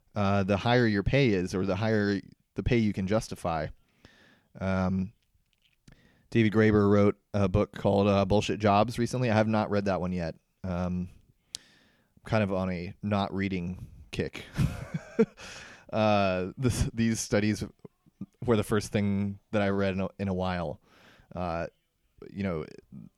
uh, the higher your pay is, or the higher the pay you can justify. Um, David Graeber wrote a book called uh, "Bullshit Jobs" recently. I have not read that one yet. Um, kind of on a not reading kick. uh, this, these studies. Were the first thing that I read in a, in a while, uh, you know,